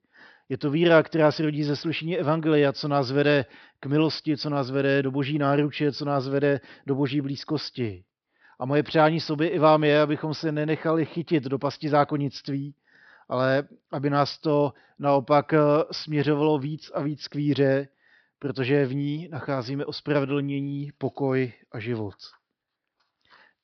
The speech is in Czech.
Je to víra, která se rodí ze slušení evangelia, co nás vede k milosti, co nás vede do boží náruče, co nás vede do boží blízkosti. A moje přání sobě i vám je, abychom se nenechali chytit do pasti zákonnictví, ale aby nás to naopak směřovalo víc a víc k víře, protože v ní nacházíme ospravedlnění, pokoj a život.